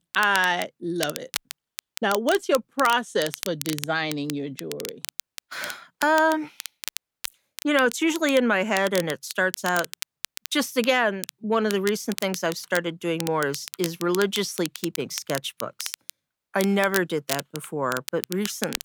I love it. Now, what's your process for designing your jewelry? Um, you know, it's usually in my head, and it starts out. Just again, one of the recent things I've started doing more is is religiously keeping sketchbooks. I never did that before, but recent